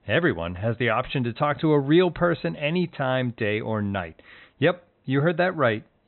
everyone has the option to talk to a real person anytime, day or night. Yep, you heard that right.